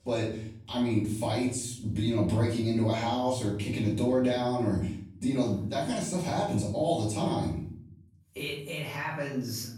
but I mean, fights—you know, breaking into a house or kicking a door down, or you know, that kind of stuff happens all the time. It it happens